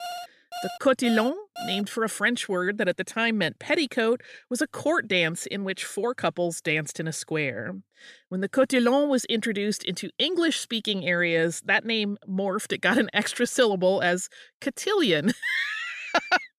The cotillon, named for a French word that at the time meant petticoat, was a court dance in which four couples danced in a square. When the cotillon was introduced into English-speaking areas, that name morphed, it got an extra syllable as cotillion.